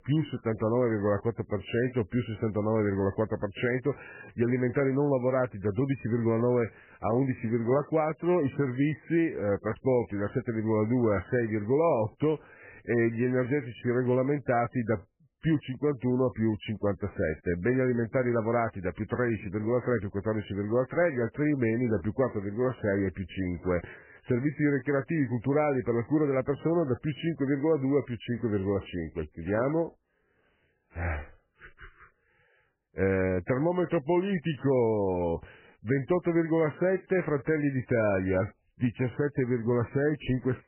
più 79,4% a più 69,4%, gli alimentari non lavorati da 12,9% a 11,4%, i servizi eh, trasporti da 7,2% a 6,8%, e gli energetici regolamentati da più 51 più 57 beni alimentari lavorati da più 13,3 più 14,3, gli altri beni da più 4,6 a più 5 servizi recreativi culturali per la cura della persona da più 5,2 a più 5,5. Chiudiamo. Eh, termometro politico 28,7 Fratelli d'Italia. 17,6 5